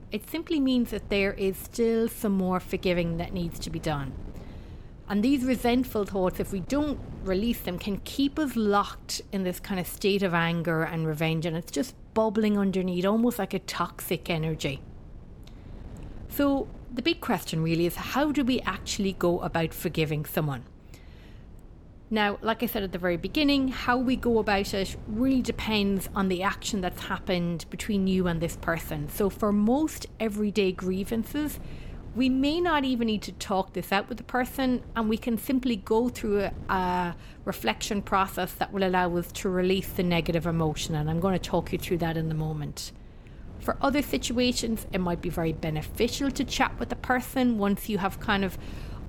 it simply means that there is still some more forgiving that needs to be done. And these resentful thoughts, if we don't release them, can keep us locked in this kind of state of anger and revenge. And it's just bubbling underneath almost like a toxic energy. So, the big question really is how do we actually go about forgiving someone? Now, like I said at the very beginning, how we go about it really depends on the action that's happened between you and this person. So, for most everyday grievances, we may not even need to talk this out with the person, and we can simply go through a, a reflection process that will allow us to release the negative emotion. And I'm going to talk you through that in a moment. For other situations, it might be very beneficial to chat with the person once you have kind of